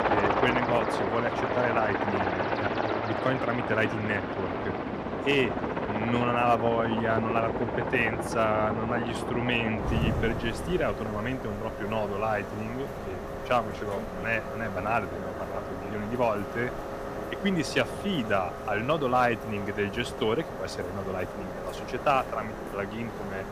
eh, quel negozio vuole accettare Lightning, bitcoin tramite Lightning Network e non ha la voglia, non ha la competenza non ha gli strumenti per gestire autonomamente un proprio nodo Lightning, che diciamocelo non è, non è banale, ne abbiamo parlato milioni di volte e quindi si affida al nodo Lightning del gestore che può essere il nodo Lightning della società tramite plugin come